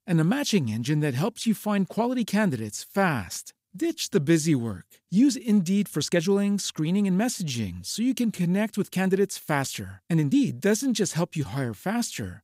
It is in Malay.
and a matching engine that helps you find quality candidates fast. Ditch the busy work. Use Indeed for scheduling, screening, and messaging so you can connect with candidates faster. And Indeed doesn't just help you hire faster.